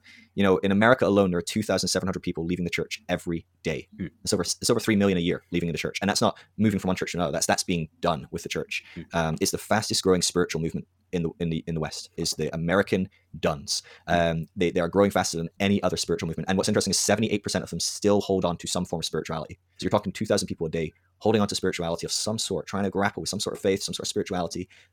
you know in america alone there are 2700 people leaving the church every day mm. it's over it's over three million a year leaving in the church and that's not moving from one church to another that's that's being done with the church mm. um, it's the fastest growing spiritual movement in the in the in the west is the american duns um they they are growing faster than any other spiritual movement and what's interesting is 78% of them still hold on to some form of spirituality so you're talking 2000 people a day holding on to spirituality of some sort trying to grapple with some sort of faith some sort of spirituality